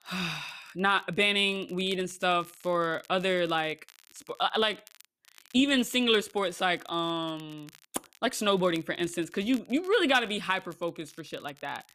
not banning weed and stuff for other like sport like even singular sports like um like snowboarding for instance cuz you you really got to be hyper focused for shit like that